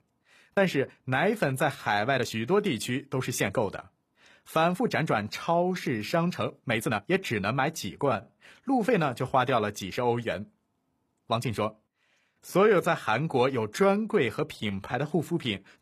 ，但是奶粉在海外的许多地区都是限购的，反复辗转超市、商城，每次呢也只能买几罐，路费呢就花掉了几十欧元。王静说：“所有在韩国有专柜和品牌的护肤品